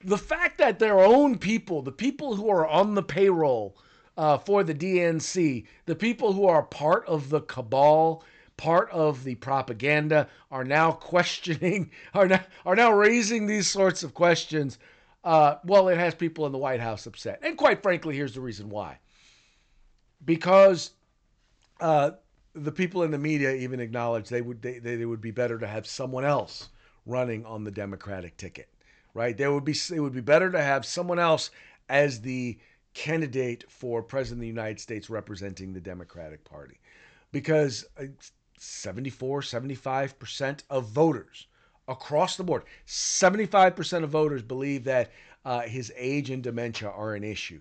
the fact that their own people, the people who are on the payroll uh, for the DNC, the people who are part of the cabal, part of the propaganda, are now questioning, are now are now raising these sorts of questions. Uh, well, it has people in the White House upset. And quite frankly, here's the reason why. Because uh, the people in the media even acknowledge they would, they, they would be better to have someone else running on the Democratic ticket, right? There would be, it would be better to have someone else as the candidate for President of the United States representing the Democratic Party. Because 74, 75% of voters across the board 75% of voters believe that uh, his age and dementia are an